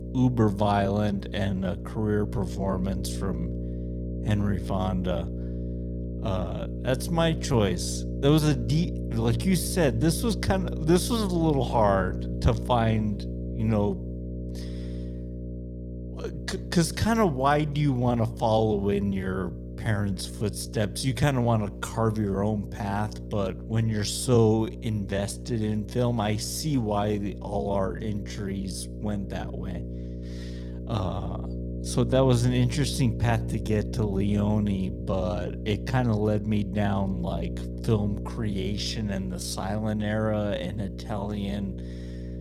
uber violent, and a career performance from. Henry Fonda. Uh, that's my choice. That was a deep, like you said, this was kind of, this was a little hard to find, you know, because c- kind of why do you want to follow in your parents' footsteps? You kind of want to carve your own path, but when you're so invested in film, I see why the, all our entries went that way. Uh, so that was an interesting path to get to Leone, but it kind of led me down like film creation and the silent era and Italian